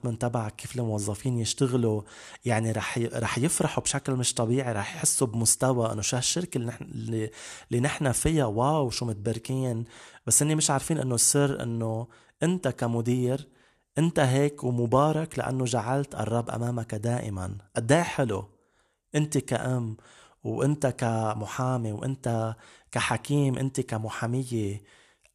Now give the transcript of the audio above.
تبعك كيف الموظفين يشتغلوا يعني رح رح يفرحوا بشكل مش طبيعي رح يحسوا بمستوى انه شو هالشركه اللي, اللي نحن فيها واو شو متبركين بس اني مش عارفين انه السر انه انت كمدير انت هيك ومبارك لانه جعلت الرب امامك دائما قد حلو انت كام وانت كمحامي وانت كحكيم انت كمحامية